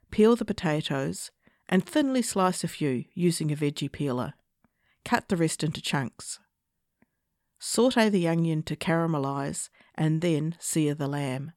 Peel the potatoes and thinly slice a few using a veggie peeler. Cut the rest into chunks. Saute the onion to caramelize and then sear the lamb.